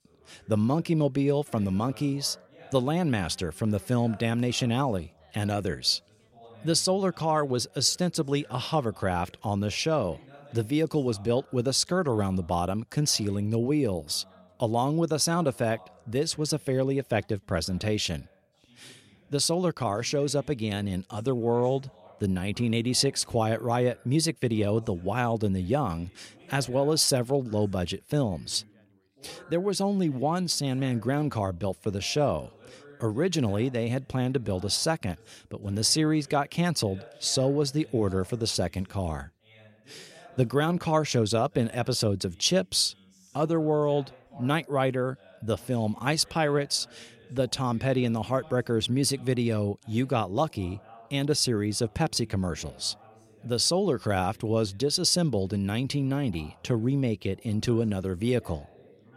the monkeymobile from the monkeys the landmaster from the film damnation alley and others the solar car was ostensibly a hovercraft on the show the vehicle was built with a skirt around the bottom concealing the wheels. Along with a sound effect, this was a fairly effective presentation. The solar car shows up again in Otherworld, the 1986 Quiet Riot music video The Wild and the Young, as well as several low budget films. There was only one Sandman ground car built for the show. Originally, they had planned to build a second, but when the series got cancelled, so was the order for the second car. The ground car shows up in episodes of Chips, Otherworld, Knight Rider, the film Ice Pirates, the Tom Petty and the Heartbreakers music video You Got Lucky, and a series of Pepsi commercials. The Solarcraft was disassembled in 1990 to remake it into another vehicle.